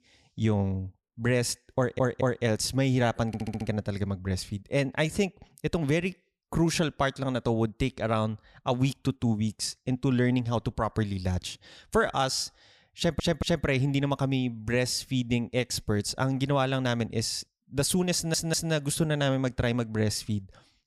yung breast or else may hirapan ka na talaga mag breastfeed and i think itong very crucial part lang na to would take around a week to two weeks into learning how to properly latch for us syempre hindi naman kami breastfeeding experts ang ginawa lang namin is the soonest na gusto na namin magtry mag breastfeed